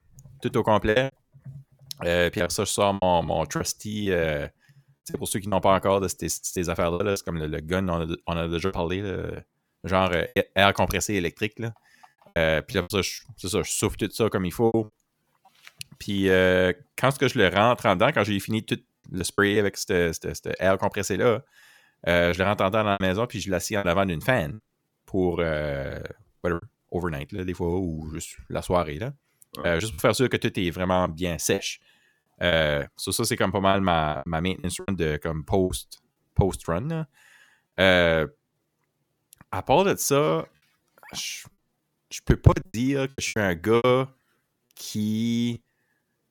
tout au complet. Euh, puis après ça, je sors mon, mon trusty. Euh, tu sais, pour ceux qui n'ont pas encore de ces, ces affaires-là, là, c'est comme le, le gun, on a, de, on a déjà parlé, là. genre air, air compressé électrique, là. Euh, puis après ça, je, c'est ça, je souffle tout ça comme il faut. Puis euh, quand ce que je le rentre en dedans, quand j'ai fini tout le spray avec cet air compressé-là, euh, je le rentre en dedans dans la maison puis je l'assis en avant d'une fan pour, euh, whatever, overnight, là, des fois, ou juste la soirée, là. Ouais. Euh, juste pour faire sûr que tout est vraiment bien sèche. Euh, so, ça, c'est comme pas mal ma, ma maintenance run de post-run, post euh, À part de ça, je... Je peux pas dire que je suis un gars qui